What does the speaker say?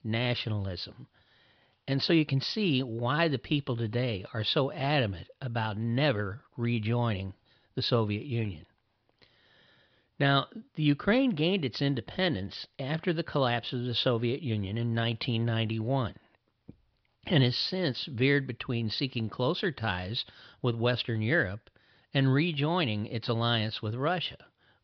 nationalism and so you can see why the people today are so adamant about never rejoining the soviet union. now the ukraine gained its independence after the collapse of the soviet union in nineteen ninety one and has since veered between seeking closer ties with western europe. And rejoining its alliance with Russia,